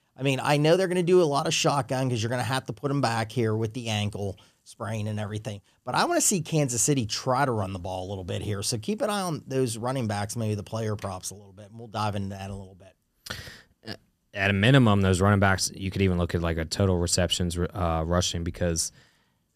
I mean, I know they're going to do a lot of shotgun because you're going to have to put them back here with the ankle. Sprain and everything, but I want to see Kansas City try to run the ball a little bit here. So keep an eye on those running backs, maybe the player props a little bit, and we'll dive into that in a little bit. At a minimum, those running backs—you could even look at like a total receptions uh, rushing because